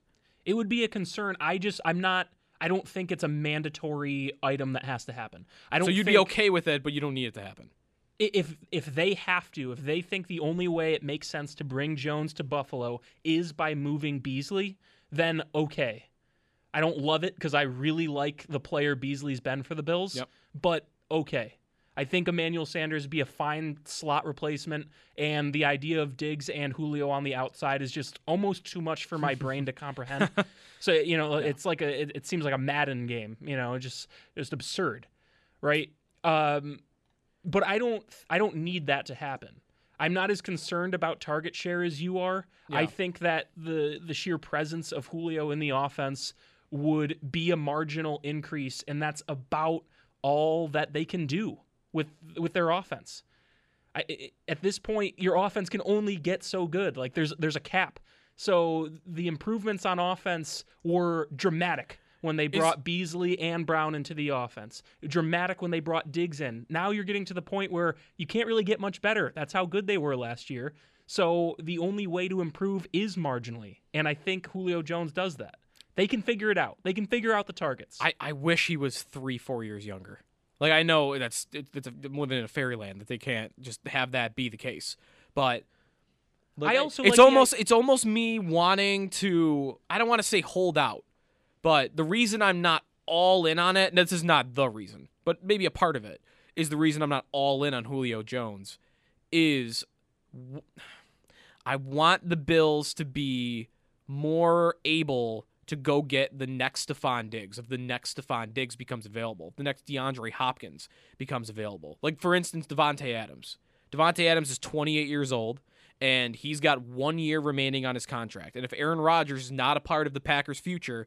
it would be a concern i just i'm not i don't think it's a mandatory item that has to happen i don't So you'd be okay with it but you don't need it to happen if if they have to if they think the only way it makes sense to bring jones to buffalo is by moving beasley then okay i don't love it cuz i really like the player beasley's been for the bills yep. but okay I think Emmanuel Sanders be a fine slot replacement, and the idea of Diggs and Julio on the outside is just almost too much for my brain to comprehend. so you know, yeah. it's like a it, it seems like a Madden game, you know, just just absurd, right? Um, but I don't, I don't need that to happen. I'm not as concerned about target share as you are. Yeah. I think that the, the sheer presence of Julio in the offense would be a marginal increase, and that's about all that they can do. With, with their offense. I, it, at this point, your offense can only get so good. Like, there's, there's a cap. So, the improvements on offense were dramatic when they brought is, Beasley and Brown into the offense, dramatic when they brought Diggs in. Now, you're getting to the point where you can't really get much better. That's how good they were last year. So, the only way to improve is marginally. And I think Julio Jones does that. They can figure it out, they can figure out the targets. I, I wish he was three, four years younger. Like I know that's it, it's more than a fairyland that they can't just have that be the case, but like, I also I, it's like, almost yeah. it's almost me wanting to i don't want to say hold out, but the reason I'm not all in on it and this is not the reason, but maybe a part of it is the reason I'm not all in on Julio Jones is w- I want the bills to be more able. To go get the next Stephon Diggs if the next Stephon Diggs becomes available, the next DeAndre Hopkins becomes available. Like for instance, Devonte Adams. Devonte Adams is 28 years old, and he's got one year remaining on his contract. And if Aaron Rodgers is not a part of the Packers' future,